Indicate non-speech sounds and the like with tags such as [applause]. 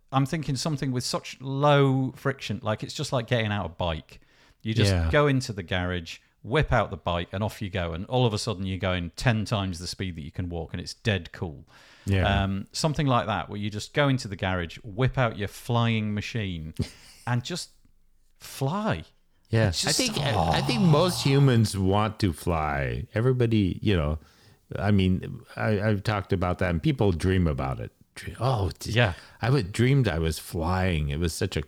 i'm i'm thinking something with such low friction like it's just like getting out a bike you just yeah. go into the garage whip out the bike and off you go and all of a sudden you're going 10 times the speed that you can walk and it's dead cool yeah um, something like that where you just go into the garage whip out your flying machine [laughs] and just fly yeah just, I think oh. I, I think most humans want to fly everybody you know I mean I, I've talked about that and people dream about it dream, oh yeah I would dreamed I was flying it was such a